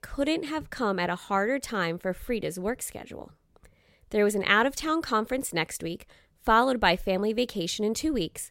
couldn't have come at a harder time for Frida's work schedule. There was an out-of-town conference next week followed by family vacation in 2 weeks